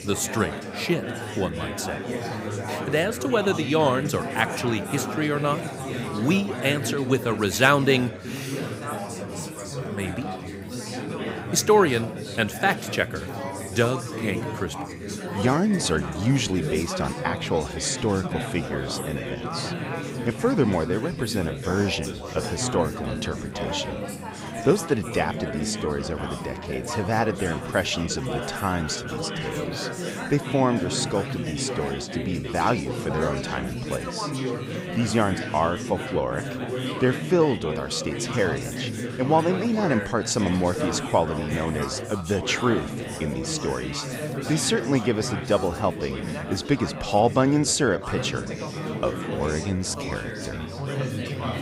The straight shit, one might say. And as to whether the yarns are actually history or not, we answer with a resounding maybe. Historian and fact checker Doug Kank Crispin. Yarns are usually based on actual historical figures and events. And furthermore, they represent a version of historical interpretation. Those that adapted these stories over the decades have added their impressions of the times to these tales. They formed or sculpted these stories to be of value for their own time and place. These yarns are folkloric. They're filled with our state's heritage, and while they may not impart some amorphous quality known as the truth in these stories, they certainly give us a double helping, as big as Paul Bunyan's syrup pitcher, of Oregon's character.